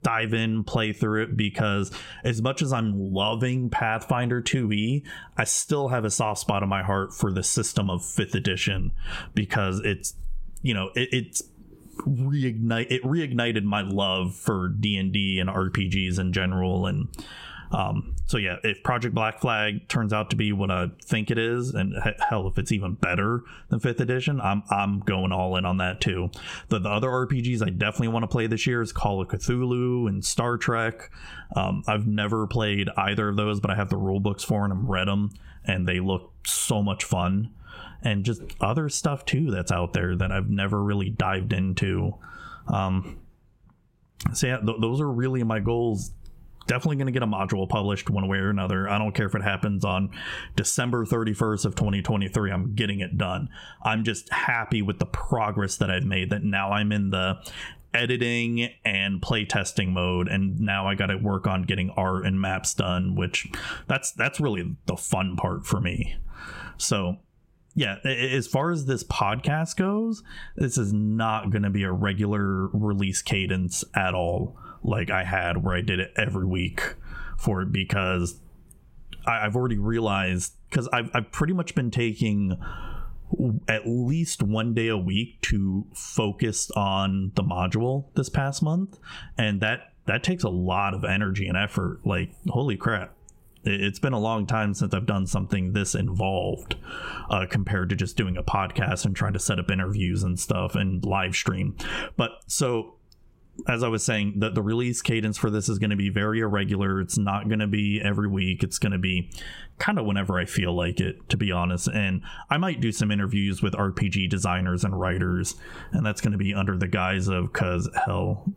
dive in play through it because as much as I'm loving Pathfinder 2E, I still have a soft spot in my heart for the system of fifth edition because it's you know it, it's reignite it reignited my love for D and RPGs in general and um so yeah, if Project Black Flag turns out to be what I think it is, and hell, if it's even better than Fifth Edition, I'm I'm going all in on that too. The, the other RPGs I definitely want to play this year is Call of Cthulhu and Star Trek. Um, I've never played either of those, but I have the rulebooks for them and i have read them, and they look so much fun, and just other stuff too that's out there that I've never really dived into. Um, so yeah, th- those are really my goals definitely going to get a module published one way or another. I don't care if it happens on December 31st of 2023, I'm getting it done. I'm just happy with the progress that I've made that now I'm in the editing and playtesting mode and now I got to work on getting art and maps done, which that's that's really the fun part for me. So, yeah, as far as this podcast goes, this is not going to be a regular release cadence at all. Like, I had where I did it every week for it because I've already realized because I've, I've pretty much been taking at least one day a week to focus on the module this past month. And that, that takes a lot of energy and effort. Like, holy crap, it's been a long time since I've done something this involved uh, compared to just doing a podcast and trying to set up interviews and stuff and live stream. But so. As I was saying, that the release cadence for this is going to be very irregular. It's not going to be every week. It's going to be kind of whenever I feel like it, to be honest. And I might do some interviews with RPG designers and writers, and that's going to be under the guise of, "Cause hell,